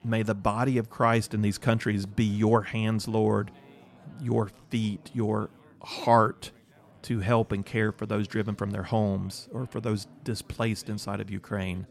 May the body of Christ in these countries be your hands, Lord, your feet, your heart. To help and care for those driven from their homes or for those displaced inside of Ukraine.